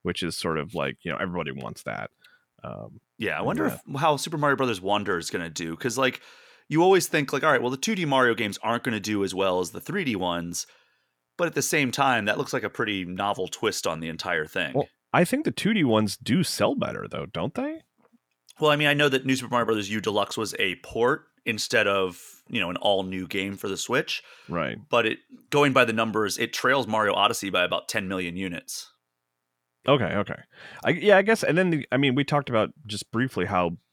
which is sort of like you know everybody wants that um, yeah i wonder yeah. If how super mario brothers wonder is gonna do because like you always think like all right well the 2d mario games aren't gonna do as well as the 3d ones but at the same time that looks like a pretty novel twist on the entire thing well, i think the 2d ones do sell better though don't they well i mean i know that new super mario brothers u deluxe was a port instead of you know an all new game for the switch right but it going by the numbers it trails mario odyssey by about 10 million units okay okay I, yeah i guess and then the, i mean we talked about just briefly how